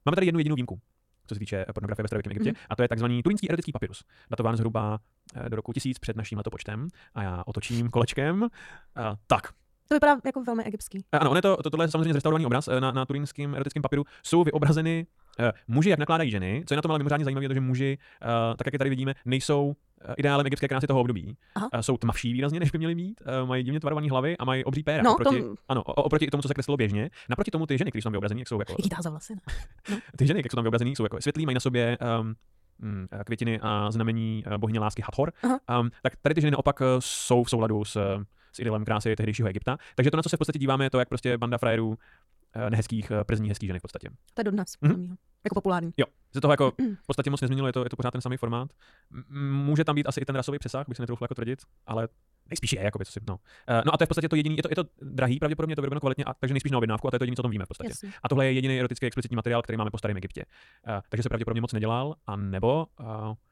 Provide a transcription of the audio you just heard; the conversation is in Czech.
Máme tady jednu jedinou výjimku, co se týče pornografie ve starověkém Egyptě, mm-hmm. a to je takzvaný turínský erotický papyrus, datován zhruba uh, do roku 1000 před naším letopočtem. A já otočím kolečkem. Uh, tak. To vypadá jako velmi egyptský. Ano, ono je to, to, tohle je samozřejmě zrestaurovaný obraz. Na, na turínském erotickém papíru jsou vyobrazeny muži, jak nakládají ženy. Co je na tom ale mimořádně zajímavé, je to, že muži, tak jak je tady vidíme, nejsou ideálem egyptské krásy toho období. Aha. Uh, jsou tmavší výrazně, než by měly mít. Uh, mají divně tvarované hlavy a mají obří péra. No, oproti, tom... Ano, o, oproti tomu, co se kreslilo běžně. Naproti tomu ty ženy, které jsou tam vyobrazené, jak jsou jako... Jaký tahá za vlasy, no. ty ženy, jak jsou tam vyobrazené, jsou jako světlí, mají na sobě... Um, um, květiny a znamení uh, bohyně lásky Hathor, Aha. Um, tak tady ty ženy naopak jsou v souladu s, uh, s idylem krásy tehdejšího Egypta. Takže to, na co se v podstatě díváme, je to, jak prostě banda frajerů nehezkých, przní hezký ženy v podstatě. To je dodnes. Mm-hmm. Je, jako to. populární. Jo. Ze toho jako v podstatě moc nezměnilo, je to, je to pořád ten samý formát. M- může tam být asi i ten rasový přesah, bych se netrouhl jako tvrdit, ale Nejspíš je, jakoby, co si, no. Uh, no. a to je v podstatě to jediný je to je to drahý, pravděpodobně je to vyrobeno kvalitně, a takže nejspíš na objednávku a to je to jediné, co o tom víme v podstatě. Yes. A tohle je jediný erotický, explicitní materiál, který máme po starém Egyptě. Uh, takže se pravděpodobně moc nedělal a nebo